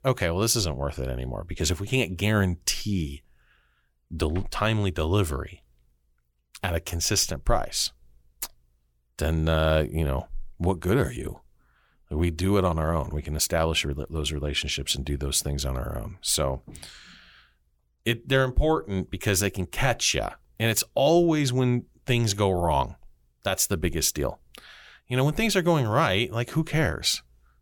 okay, well, this isn't worth it anymore because if we can't guarantee the del- timely delivery at a consistent price, then, uh, you know, what good are you? We do it on our own. We can establish re- those relationships and do those things on our own. So it, they're important because they can catch you and it's always when things go wrong that's the biggest deal you know when things are going right like who cares